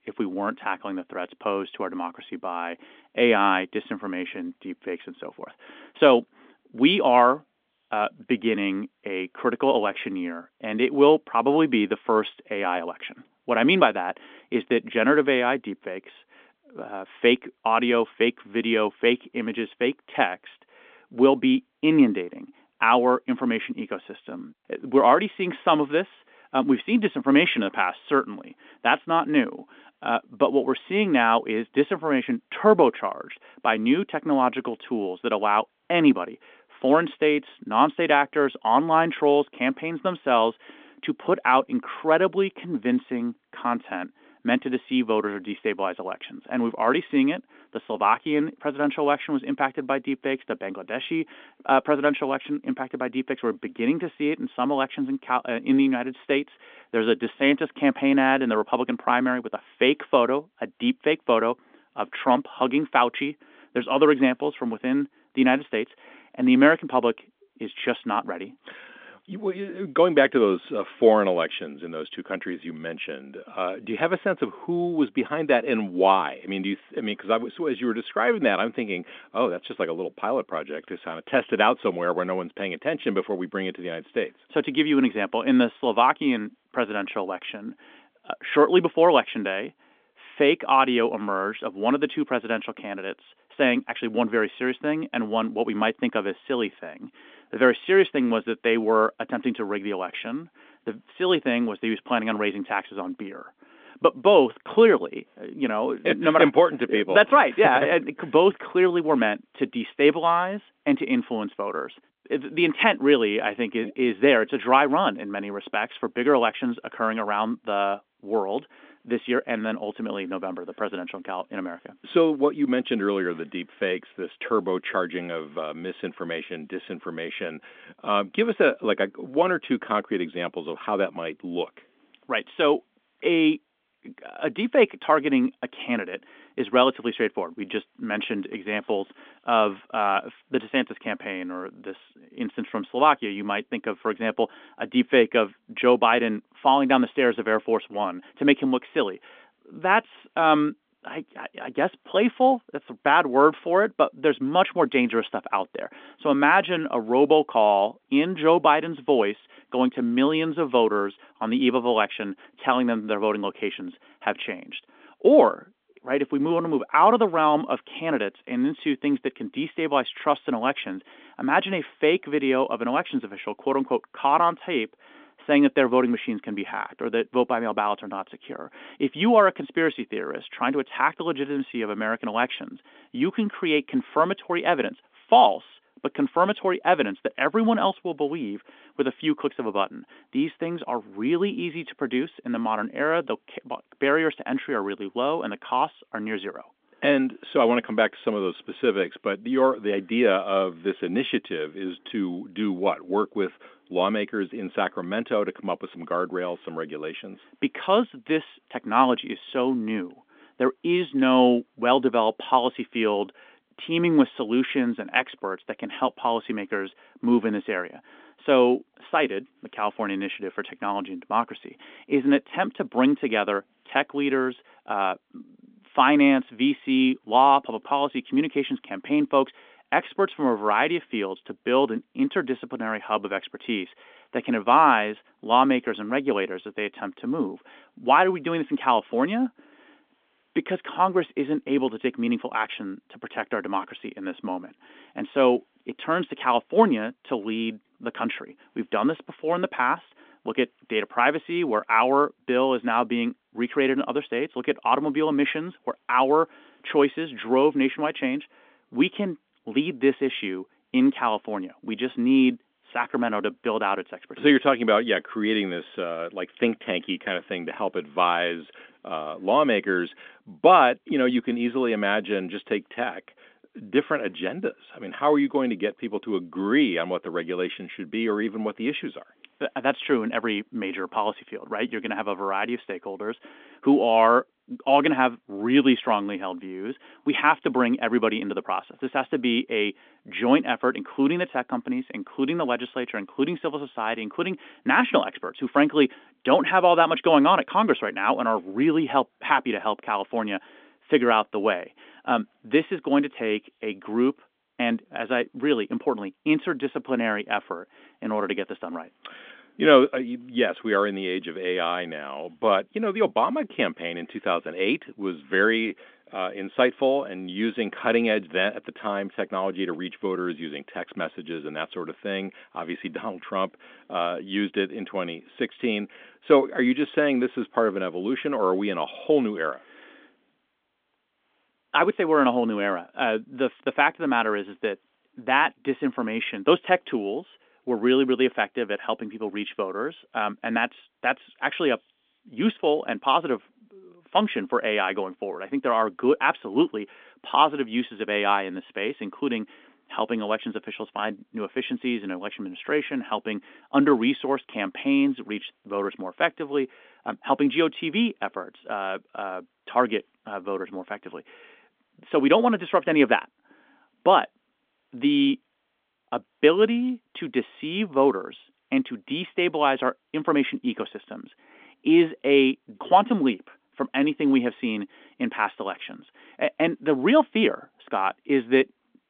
if we weren't tackling the threats posed to our democracy by AI, disinformation, deepfakes, and so forth. So we are uh, beginning a critical election year, and it will probably be the first AI election. What I mean by that is that generative AI deepfakes, uh, fake audio, fake video, fake images, fake text, will be inundating our information ecosystem. We're already seeing some of this. Um, we've seen disinformation in the past, certainly. That's not new. Uh, but what we're seeing now is disinformation turbocharged by new technological tools that allow anybody foreign states, non state actors, online trolls, campaigns themselves. To put out incredibly convincing content meant to deceive voters or destabilize elections, and we've already seen it. The Slovakian presidential election was impacted by deepfakes. The Bangladeshi uh, presidential election impacted by deepfakes. We're beginning to see it in some elections in Cal- uh, in the United States. There's a DeSantis campaign ad in the Republican primary with a fake photo, a deep fake photo of Trump hugging Fauci. There's other examples from within the United States, and the American public is just not ready. You, going back to those uh, foreign elections in those two countries you mentioned, uh, do you have a sense of who was behind that and why? I mean, do you th- I mean, because so as you were describing that, I'm thinking, oh, that's just like a little pilot project to kind of test it out somewhere where no one's paying attention before we bring it to the United States. So, to give you an example, in the Slovakian presidential election, uh, shortly before election day, fake audio emerged of one of the two presidential candidates saying actually one very serious thing and one what we might think of as silly thing. The very serious thing was that they were attempting to rig the election. The silly thing was that he was planning on raising taxes on beer, but both clearly, you know, it's no matter important how, to people. That's right. Yeah, and both clearly were meant to destabilize and to influence voters. The intent, really, I think, is is there. It's a dry run in many respects for bigger elections occurring around the. World this year, and then ultimately November, the presidential count in America. So, what you mentioned earlier—the deep fakes, this turbocharging of uh, misinformation, disinformation—give uh, us a like a one or two concrete examples of how that might look. Right. So, a. A deepfake targeting a candidate is relatively straightforward. We just mentioned examples of uh, the DeSantis campaign or this instance from Slovakia. You might think of, for example, a deepfake of Joe Biden falling down the stairs of Air Force One to make him look silly. That's. Um, I, I guess playful. That's a bad word for it, but there's much more dangerous stuff out there. So imagine a robocall in Joe Biden's voice going to millions of voters on the eve of election, telling them their voting locations have changed. Or, right, if we move on to move out of the realm of candidates and into things that can destabilize trust in elections, imagine a fake video of an elections official, quote unquote, caught on tape saying that their voting machines can be hacked or that vote-by-mail ballots are not secure if you are a conspiracy theorist trying to attack the legitimacy of american elections you can create confirmatory evidence false but confirmatory evidence that everyone else will believe with a few clicks of a button these things are really easy to produce in the modern era the barriers to entry are really low and the costs are near zero and so I want to come back to some of those specifics. But your the idea of this initiative is to do what? Work with lawmakers in Sacramento to come up with some guardrails, some regulations. Because this technology is so new, there is no well-developed policy field. Teaming with solutions and experts that can help policymakers move in this area. So, CITED, the California Initiative for Technology and Democracy, is an attempt to bring together tech leaders, uh, finance, VC, law, public policy, communications, campaign folks, experts from a variety of fields to build an interdisciplinary hub of expertise that can advise lawmakers and regulators as they attempt to move. Why are we doing this in California? Because Congress isn't able to take meaningful action to protect our democracy in this moment. And so it turns to California to lead the country. We've done this before in the past. Look at data privacy, where our bill is now being recreated in other states. Look at automobile emissions, where our choices drove nationwide change. We can lead this issue in California. We just need sacramento to build out its expertise so you're talking about yeah creating this uh, like think tanky kind of thing to help advise uh, lawmakers but you know you can easily imagine just take tech different agendas i mean how are you going to get people to agree on what the regulation should be or even what the issues are that's true in every major policy field right you're going to have a variety of stakeholders who are all going to have really strongly held views. We have to bring everybody into the process. This has to be a joint effort, including the tech companies, including the legislature, including civil society, including national experts who, frankly, don't have all that much going on at Congress right now and are really help, happy to help California figure out the way. Um, this is going to take a group and, as I really importantly, interdisciplinary effort in order to get this done right you know uh, yes we are in the age of ai now but you know the obama campaign in 2008 was very uh, insightful and using cutting edge at the time technology to reach voters using text messages and that sort of thing obviously donald trump uh, used it in 2016 so are you just saying this is part of an evolution or are we in a whole new era i would say we're in a whole new era uh, the, the fact of the matter is, is that that disinformation those tech tools we're really, really effective at helping people reach voters, um, and that's that's actually a useful and positive function for AI going forward. I think there are good, absolutely positive uses of AI in this space, including helping elections officials find new efficiencies in election administration, helping under-resourced campaigns reach voters more effectively, um, helping GOTV efforts uh, uh, target uh, voters more effectively. So we don't want to disrupt any of that, but the. Ability to deceive voters and to destabilize our information ecosystems is a quantum leap from anything we have seen in past elections. And the real fear, Scott, is that